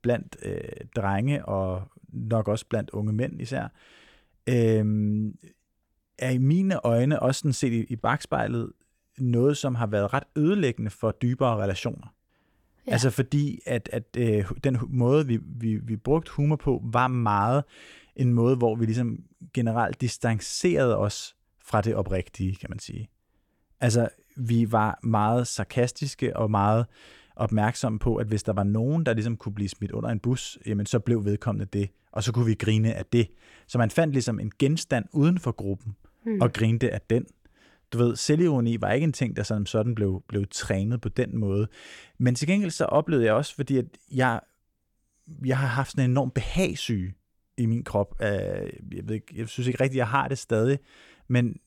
Blandt øh, drenge Og nok også blandt unge mænd Især øh, Er i mine øjne Også sådan set i, i bagspejlet Noget, som har været ret ødelæggende For dybere relationer ja. Altså fordi, at, at øh, den måde vi, vi, vi brugte humor på Var meget en måde, hvor vi Ligesom generelt distancerede os Fra det oprigtige, kan man sige Altså vi var meget sarkastiske og meget opmærksomme på, at hvis der var nogen, der ligesom kunne blive smidt under en bus, jamen så blev vedkommende det, og så kunne vi grine af det. Så man fandt ligesom en genstand uden for gruppen, hmm. og grinte af den. Du ved, selironi var ikke en ting, der sådan, sådan blev, blev trænet på den måde. Men til gengæld så oplevede jeg også, fordi at jeg, jeg har haft sådan en enorm i min krop. Jeg, ved ikke, jeg synes ikke rigtigt, at jeg har det stadig, men